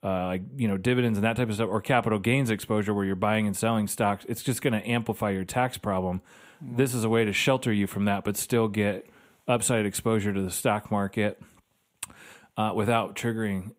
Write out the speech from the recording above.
like, you know dividends and that type of stuff or capital gains exposure where you're buying and selling stocks. It's just going to amplify your tax problem. Yeah. This is a way to shelter you from that, but still get. Upside exposure to the stock market uh, without triggering